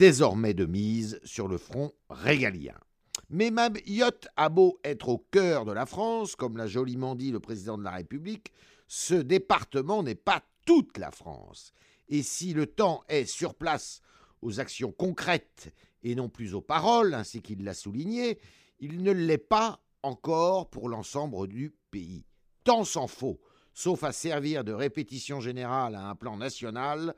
de mise sur le front régalien. Mais même a beau être au cœur de la France, comme l'a joliment dit le président de la République, ce département n'est pas toute la France. Et si le temps est sur place aux actions concrètes et non plus aux paroles, ainsi qu'il l'a souligné, il ne l'est pas encore pour l'ensemble du pays. Tant s'en faut, sauf à servir de répétition générale à un plan national,